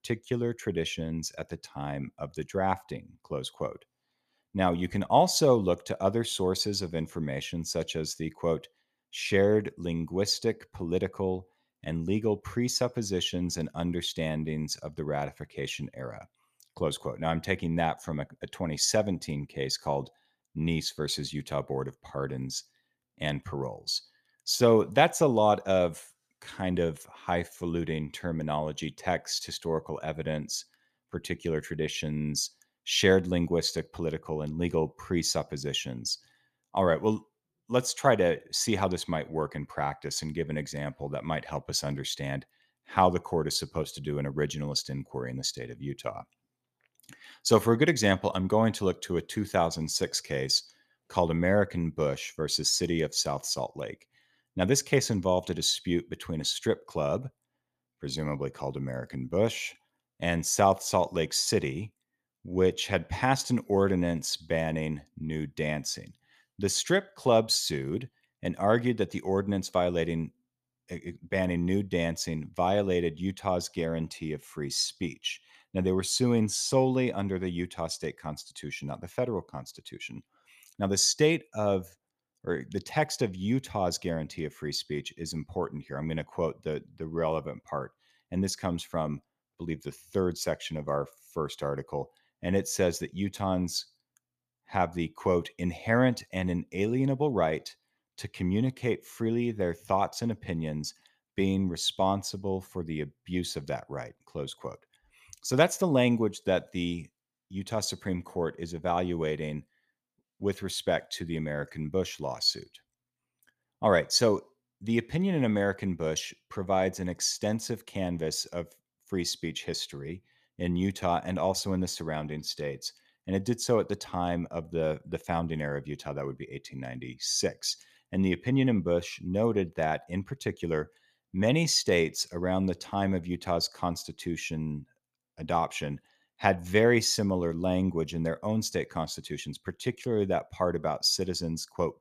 traditions at the time of the drafting, close quote. Now you can also look to other sources of information such as the quote "shared linguistic, political, and legal presuppositions and understandings of the ratification era." Close quote. Now I'm taking that from a, a 2017 case called Nice versus Utah Board of Pardons and Paroles. So that's a lot of kind of high terminology, text, historical evidence, particular traditions, Shared linguistic, political, and legal presuppositions. All right, well, let's try to see how this might work in practice and give an example that might help us understand how the court is supposed to do an originalist inquiry in the state of Utah. So, for a good example, I'm going to look to a 2006 case called American Bush versus City of South Salt Lake. Now, this case involved a dispute between a strip club, presumably called American Bush, and South Salt Lake City which had passed an ordinance banning nude dancing the strip club sued and argued that the ordinance violating banning nude dancing violated utah's guarantee of free speech now they were suing solely under the utah state constitution not the federal constitution now the state of or the text of utah's guarantee of free speech is important here i'm going to quote the the relevant part and this comes from I believe the third section of our first article and it says that Utahns have the quote, inherent and inalienable right to communicate freely their thoughts and opinions, being responsible for the abuse of that right, close quote. So that's the language that the Utah Supreme Court is evaluating with respect to the American Bush lawsuit. All right, so the opinion in American Bush provides an extensive canvas of free speech history in utah and also in the surrounding states and it did so at the time of the, the founding era of utah that would be 1896 and the opinion in bush noted that in particular many states around the time of utah's constitution adoption had very similar language in their own state constitutions particularly that part about citizens quote